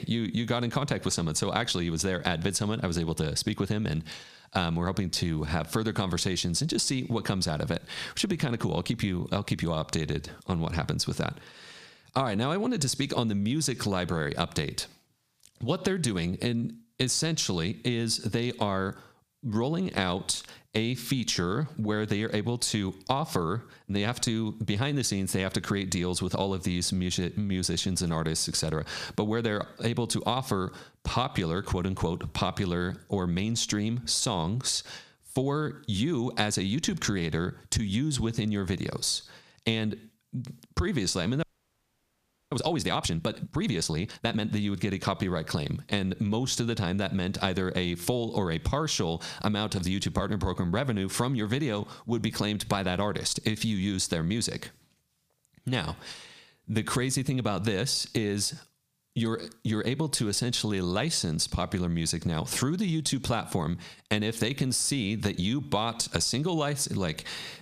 you you got in contact with someone so actually he was there at VidSummit. i was able to speak with him and um, we're hoping to have further conversations and just see what comes out of it which would be kind of cool i'll keep you i'll keep you updated on what happens with that all right now i wanted to speak on the music library update what they're doing in essentially is they are rolling out a feature where they are able to offer they have to behind the scenes they have to create deals with all of these music- musicians and artists etc but where they're able to offer popular quote unquote popular or mainstream songs for you as a YouTube creator to use within your videos and Previously, I mean that was always the option, but previously that meant that you would get a copyright claim. And most of the time that meant either a full or a partial amount of the YouTube partner program revenue from your video would be claimed by that artist if you use their music. Now, the crazy thing about this is you're you're able to essentially license popular music now through the YouTube platform. And if they can see that you bought a single license, like